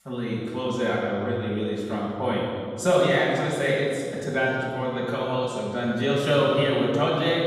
close it on a really, really strong point. So yeah, I just want to say it's a tenacity the co host of done deal show here with Tonje